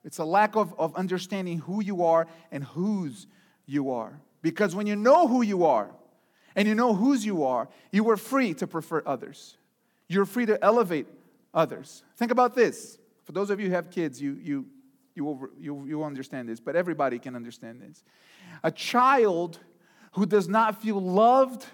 it's a lack of, of understanding who you are and whose you are because when you know who you are and you know whose you are you are free to prefer others you're free to elevate others think about this for those of you who have kids you, you, you, will, you, you will understand this but everybody can understand this a child who does not feel loved